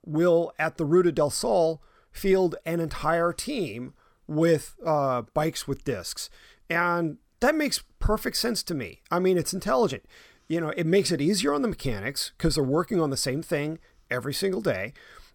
will at the ruta del sol field an entire team with uh, bikes with discs. And that makes perfect sense to me. I mean, it's intelligent. You know, it makes it easier on the mechanics because they're working on the same thing every single day.